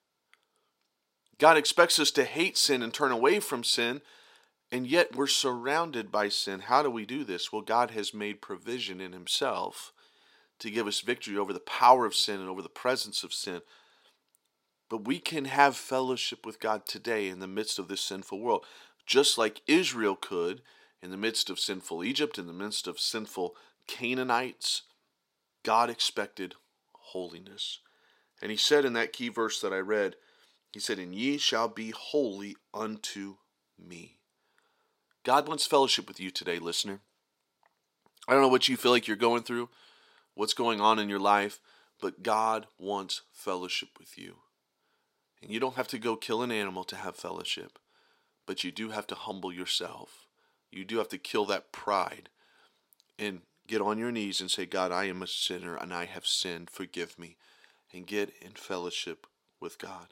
God expects us to hate sin and turn away from sin and yet we're surrounded by sin. How do we do this? Well, God has made provision in Himself to give us victory over the power of sin and over the presence of sin. But we can have fellowship with God today in the midst of this sinful world, just like Israel could in the midst of sinful Egypt, in the midst of sinful Canaanites. God expected holiness. And He said in that key verse that I read, He said, And ye shall be holy unto me. God wants fellowship with you today, listener. I don't know what you feel like you're going through, what's going on in your life, but God wants fellowship with you. And you don't have to go kill an animal to have fellowship, but you do have to humble yourself. You do have to kill that pride and get on your knees and say, God, I am a sinner and I have sinned. Forgive me and get in fellowship with God.